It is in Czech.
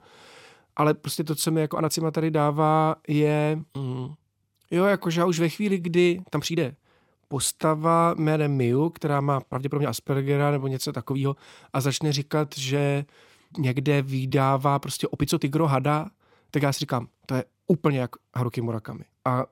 ale prostě to, co mi jako Anacima tady dává, je, jo, jakože já už ve chvíli, kdy tam přijde postava jménem Miu, která má pravděpodobně Aspergera nebo něco takového a začne říkat, že někde vydává prostě opico tygrohada tak já si říkám, to je úplně jak Haruki Murakami. A